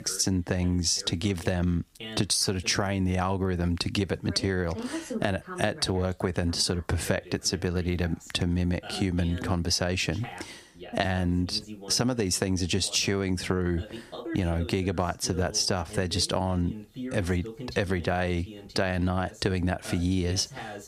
and things to give them to sort of train the algorithm to give it material and at, to work with, and to sort of perfect its ability to to mimic human conversation, and some of these things are just chewing through, you know, gigabytes of that stuff. They're just on every every day, day and night, doing that for years,